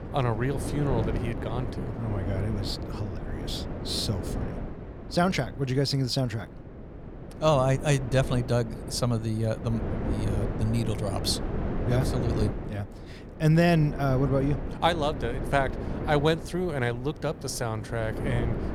on a real funeral that he had gone to. Oh my god, it was hilarious! So funny. Soundtrack. what did you guys think of the soundtrack? Oh, I, I definitely dug some of the uh, the the, uh, the needle drops. Yeah Absolutely. Yeah. And then, uh, what about you? I loved it. In fact, I went through and I looked up the soundtrack, and